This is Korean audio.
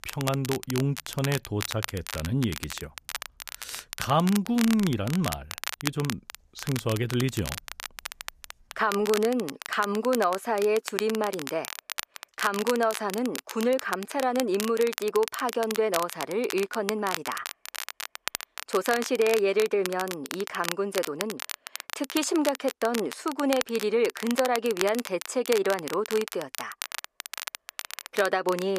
평안도 용천에 도착했다는 얘기죠. 감군이란 말, 이거 좀 생소하게 들리죠? 감군은 감군 어사의 줄임말인데, 감군 어사는 군을 감찰하는 임무를 띠고 파견된 어사를 일컫는 말이다. 조선시대에 예를 들면 이 감군 제도는 특히 심각했던 수군의 비리를 근절하기 위한 대책의 일환으로 도입되었다. 그러다 보니